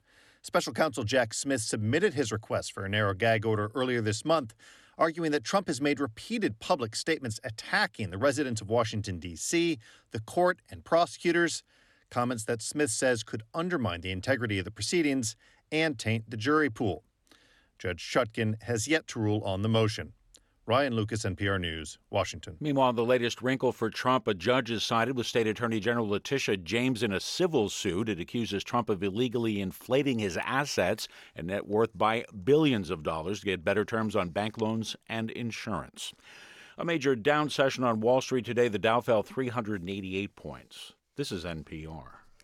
Special Counsel Jack Smith submitted his request for a narrow gag order earlier this month. Arguing that Trump has made repeated public statements attacking the residents of Washington, D.C., the court, and prosecutors, comments that Smith says could undermine the integrity of the proceedings and taint the jury pool. Judge Shutkin has yet to rule on the motion. Ryan Lucas, NPR News, Washington. Meanwhile, the latest wrinkle for Trump a judge is sided with State Attorney General Letitia James in a civil suit. It accuses Trump of illegally inflating his assets and net worth by billions of dollars to get better terms on bank loans and insurance. A major down session on Wall Street today. The Dow fell 388 points. This is NPR.